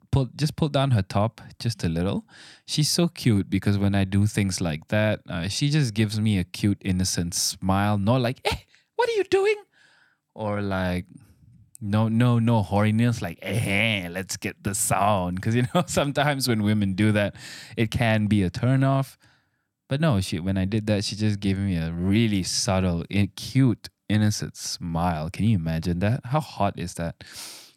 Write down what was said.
pull, just pull down her top just a little. She's so cute because when I do things like that, uh, she just gives me a cute, innocent smile, not like, eh, what are you doing, or like, no, no, no, horiness like, eh, let's get the sound. Because you know sometimes when women do that, it can be a turn off. But no, she, when I did that, she just gave me a really subtle, it cute innocent smile can you imagine that how hot is that